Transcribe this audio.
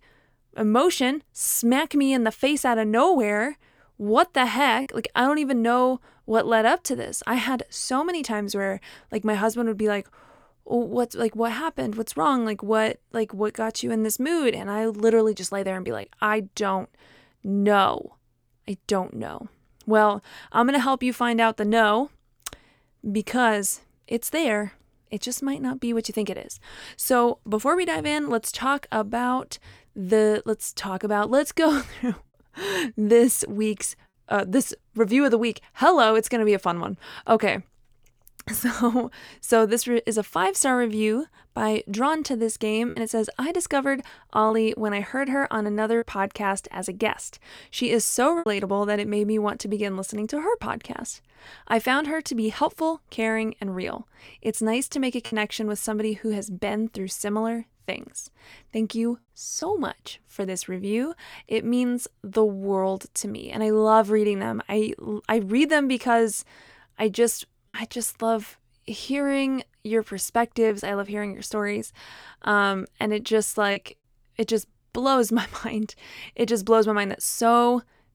emotion smack me in the face out of nowhere. What the heck? Like, I don't even know what led up to this. I had so many times where like my husband would be like, oh, what's like, what happened? What's wrong? Like, what, like, what got you in this mood? And I literally just lay there and be like, I don't know. I don't know. Well, I'm going to help you find out the no because it's there. It just might not be what you think it is. So before we dive in, let's talk about the, let's talk about, let's go through this week's, uh, this review of the week. Hello, it's going to be a fun one. Okay. So, so this re- is a five star review by Drawn to This Game. And it says, I discovered Ollie when I heard her on another podcast as a guest. She is so relatable that it made me want to begin listening to her podcast. I found her to be helpful, caring, and real. It's nice to make a connection with somebody who has been through similar things. Thank you so much for this review. It means the world to me. And I love reading them. I I read them because I just i just love hearing your perspectives i love hearing your stories um, and it just like it just blows my mind it just blows my mind that so